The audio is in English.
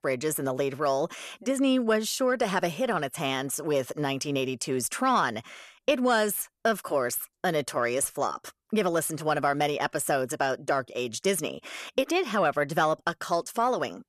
Bridges in the lead role, Disney was sure to have a hit on its hands with 1982's Tron. It was, of course, a notorious flop. Give a listen to one of our many episodes about Dark Age Disney. It did, however, develop a cult following,